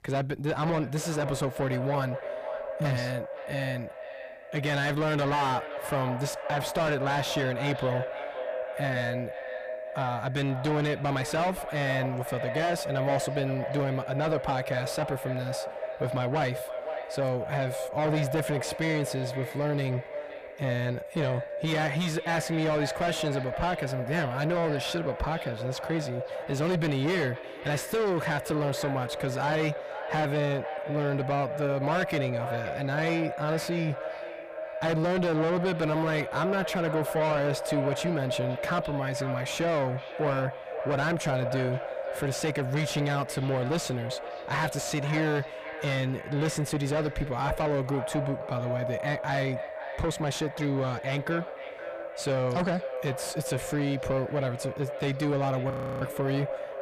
i've been i'm on this is episode 41 yes. and and again i've learned a lot from this i've started last year in april and uh, i've been doing it by myself and with other guests and i've also been doing another podcast separate from this with my wife so i have all these different experiences with learning and you know he he's asking me all these questions about podcasts. I'm like, damn. I know all this shit about podcasts. That's crazy. It's only been a year, and I still have to learn so much because I haven't learned about the marketing of it. And I honestly, I learned a little bit, but I'm like I'm not trying to go far as to what you mentioned compromising my show or what I'm trying to do for the sake of reaching out to more listeners. I have to sit here and listen to these other people. I follow a group too, by the way. That I. Post my shit through uh, Anchor, so okay, it's it's a free pro whatever. It's a, it's, they do a lot of work for you.